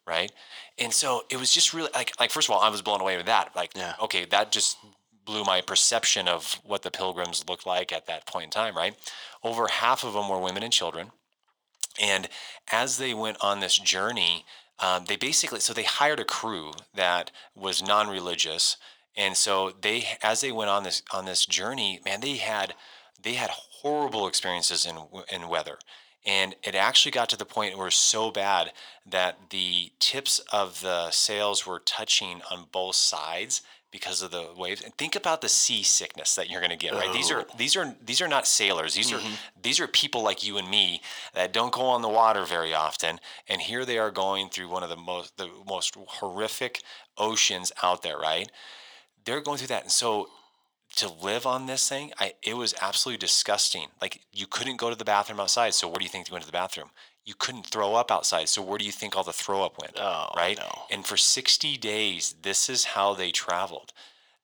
Right. And so it was just really like, like first of all, I was blown away with that. Like, yeah. okay, that just blew my perception of what the pilgrims looked like at that point in time. Right. Over half of them were women and children. And as they went on this journey, um, they basically, so they hired a crew that was non-religious. And so they, as they went on this on this journey, man, they had they had horrible experiences in, in weather. And it actually got to the point where it was so bad that the tips of the sails were touching on both sides. Because of the waves, and think about the sea sickness that you're going to get. Right? Ooh. These are these are these are not sailors. These mm-hmm. are these are people like you and me that don't go on the water very often. And here they are going through one of the most the most horrific oceans out there. Right? They're going through that. And so to live on this thing, I, it was absolutely disgusting. Like you couldn't go to the bathroom outside. So what do you think to go into the bathroom? You couldn't throw up outside, so where do you think all the throw up went? Oh, right. No. And for sixty days, this is how they traveled.